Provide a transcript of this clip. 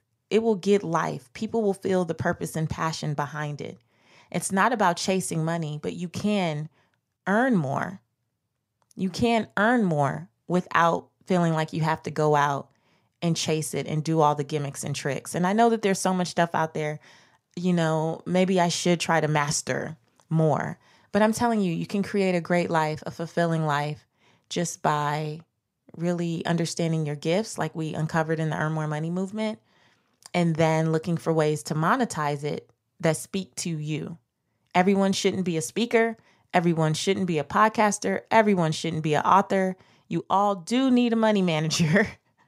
it will get life. People will feel the purpose and passion behind it. It's not about chasing money, but you can. Earn more. You can't earn more without feeling like you have to go out and chase it and do all the gimmicks and tricks. And I know that there's so much stuff out there, you know, maybe I should try to master more. But I'm telling you, you can create a great life, a fulfilling life, just by really understanding your gifts, like we uncovered in the earn more money movement, and then looking for ways to monetize it that speak to you. Everyone shouldn't be a speaker. Everyone shouldn't be a podcaster. Everyone shouldn't be an author. You all do need a money manager,